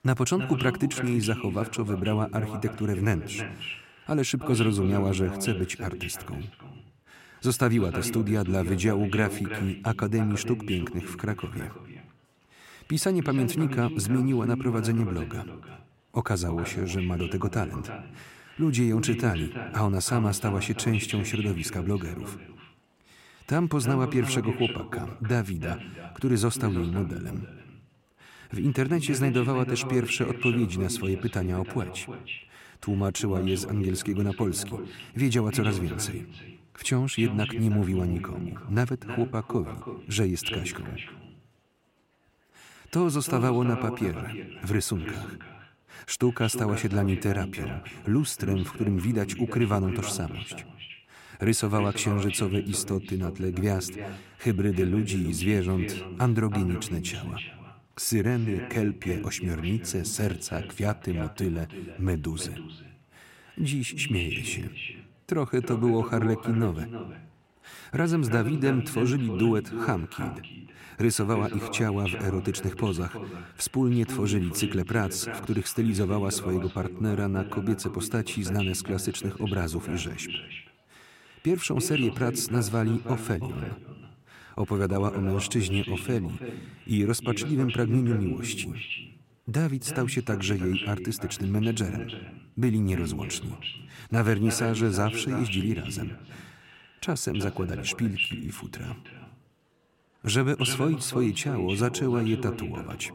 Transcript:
Na początku praktycznie i zachowawczo wybrała architekturę wnętrz, ale szybko zrozumiała, że chce być artystką. Zostawiła te studia dla Wydziału Grafiki Akademii Sztuk Pięknych w Krakowie. Pisanie pamiętnika zmieniła na prowadzenie bloga. Okazało się, że ma do tego talent. Ludzie ją czytali, a ona sama stała się częścią środowiska blogerów. Tam poznała pierwszego chłopaka, Dawida, który został jej modelem. W internecie znajdowała też pierwsze odpowiedzi na swoje pytania o płeć. Tłumaczyła je z angielskiego na polski. Wiedziała coraz więcej. Wciąż jednak nie mówiła nikomu, nawet chłopakowi, że jest Kaśką. To zostawało na papierze, w rysunkach. Sztuka stała się dla niej terapią, lustrem, w którym widać ukrywaną tożsamość. Rysowała księżycowe istoty na tle gwiazd, hybrydy ludzi i zwierząt, androginiczne ciała. Syreny, kelpie, ośmiornice, serca, kwiaty, motyle, meduzy. Dziś śmieje się. Trochę to było harlekinowe. Razem z Dawidem tworzyli duet Hamkid rysowała ich ciała w erotycznych pozach wspólnie tworzyli cykle prac w których stylizowała swojego partnera na kobiece postaci znane z klasycznych obrazów i rzeźb pierwszą serię prac nazwali Ofelion opowiadała o mężczyźnie Ofelii i rozpaczliwym pragnieniu miłości dawid stał się także jej artystycznym menedżerem byli nierozłączni na wernisaże zawsze jeździli razem czasem zakładali szpilki i futra żeby oswoić swoje ciało, zaczęła je tatuować.